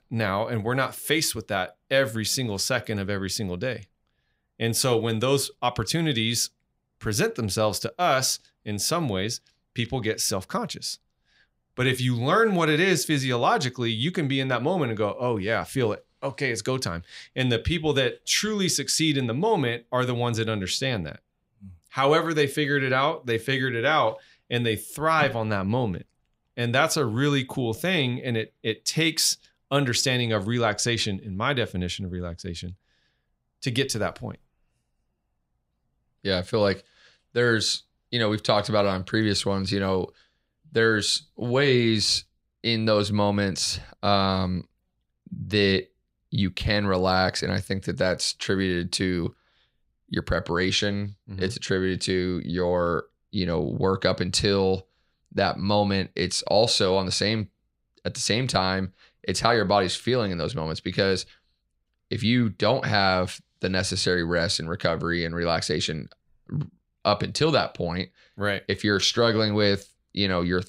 now. And we're not faced with that every single second of every single day. And so when those opportunities present themselves to us in some ways, people get self conscious. But if you learn what it is physiologically, you can be in that moment and go, oh yeah, I feel it. Okay, it's go time. And the people that truly succeed in the moment are the ones that understand that. However, they figured it out, they figured it out and they thrive on that moment. And that's a really cool thing. And it it takes understanding of relaxation, in my definition of relaxation, to get to that point. Yeah, I feel like there's, you know, we've talked about it on previous ones, you know there's ways in those moments um, that you can relax and i think that that's attributed to your preparation mm-hmm. it's attributed to your you know work up until that moment it's also on the same at the same time it's how your body's feeling in those moments because if you don't have the necessary rest and recovery and relaxation up until that point right if you're struggling with you know your